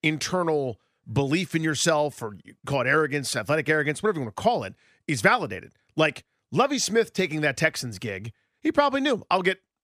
internal belief in yourself, or you call it arrogance, athletic arrogance, whatever you want to call it, is validated. Like Lovey Smith taking that Texans gig, he probably knew. I'll get